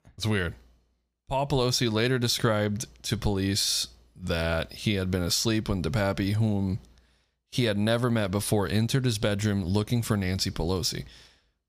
It's weird. Paul Pelosi later described to police that he had been asleep when DePappy, whom he had never met before, entered his bedroom looking for Nancy Pelosi.